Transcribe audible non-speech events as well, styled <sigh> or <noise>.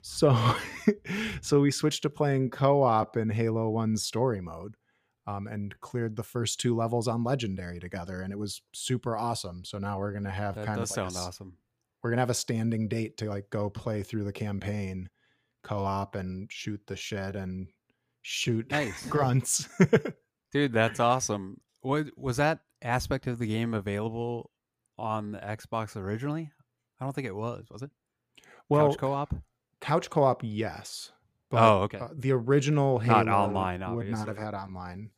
so so we switched to playing co-op in Halo One's story mode, um, and cleared the first two levels on Legendary together, and it was super awesome. So now we're gonna have that kind of like sound a, awesome. We're gonna have a standing date to like go play through the campaign, co-op and shoot the shed and shoot nice. <laughs> grunts. <laughs> Dude, that's awesome. What was that aspect of the game available on the Xbox originally? I don't think it was. Was it well Couch co-op? couch co-op yes but, oh okay uh, the original halo not online obviously. would not have had online